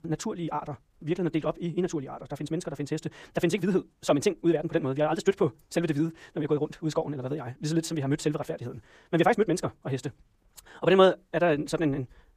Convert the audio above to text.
naturlige arter, virkeligheden er delt op i, i naturlige arter. Der findes mennesker, der findes heste. Der findes ikke vidhed som en ting ude i verden på den måde. Vi har aldrig stødt på selve det hvide, når vi har gået rundt ude i skoven, eller hvad ved jeg, lige så lidt som vi har mødt selve retfærdigheden. Men vi har faktisk mødt mennesker og heste. Og på den måde er der sådan en... en